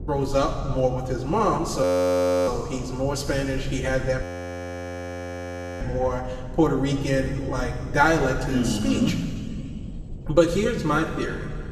grows up more with his mom. So he's more Spanish. He has that more Puerto Rican like dialect to his mm-hmm. speech but here's my theory